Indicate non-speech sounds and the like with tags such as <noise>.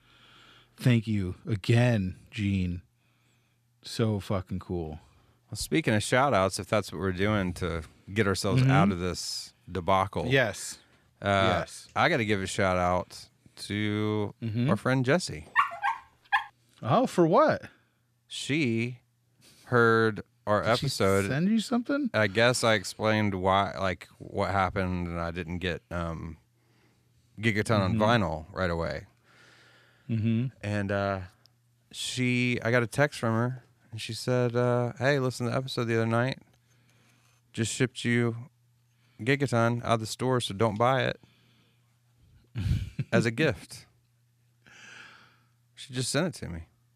thank you again gene so fucking cool well, speaking of shout outs if that's what we're doing to get ourselves mm-hmm. out of this debacle yes uh, yes i gotta give a shout out to mm-hmm. our friend jesse oh for what she heard our Did episode she send you something and i guess i explained why like what happened and i didn't get um, gigaton on mm-hmm. vinyl right away Mm-hmm. And uh she, I got a text from her and she said, uh, Hey, listen to the episode the other night. Just shipped you Gigaton out of the store, so don't buy it <laughs> as a gift. She just sent it to me.